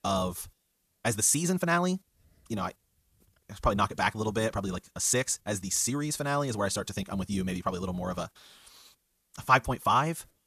of as the season finale, you know, I I probably knock it back a little bit, probably like a six as the series finale is where I start to think I'm with you, maybe probably a little more of a a five point